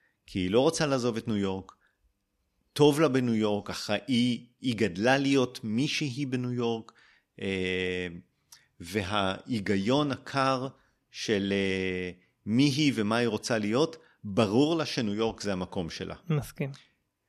כי היא לא רוצה לעזוב את ניו יורק, טוב לה בניו יורק, אך היא, היא גדלה להיות מישהי בניו יורק. וההיגיון הקר של uh, מי היא ומה היא רוצה להיות, ברור לה שניו יורק זה המקום שלה. נסכים.